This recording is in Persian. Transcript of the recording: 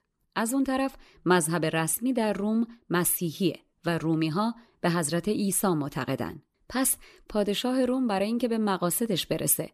از اون طرف مذهب رسمی در روم مسیحیه و رومی ها به حضرت عیسی معتقدند. پس پادشاه روم برای اینکه به مقاصدش برسه